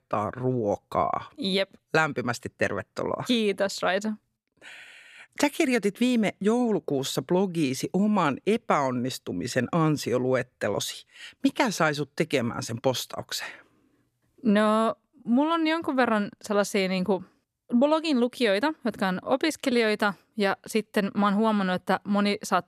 ruokaa. Jep. Lämpimästi tervetuloa. Kiitos Raisa. Sä kirjoitit viime joulukuussa blogiisi oman epäonnistumisen ansioluettelosi. Mikä sai sut tekemään sen postauksen? No, mulla on jonkun verran sellaisia niin kuin blogin lukijoita, jotka on opiskelijoita ja sitten mä oon huomannut, että moni